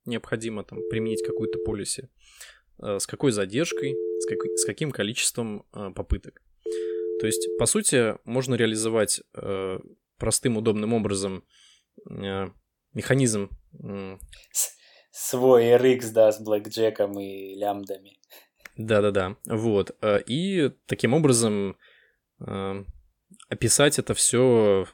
необходимо там, применить какую-то полюси, с какой задержкой, с, как, с каким количеством попыток. То есть, по сути, можно реализовать э, простым удобным образом э, механизм... Э, с- свой RX, да, с Blackjack'ом и лямбдами. Да-да-да, вот. И таким образом... Э, Описать это все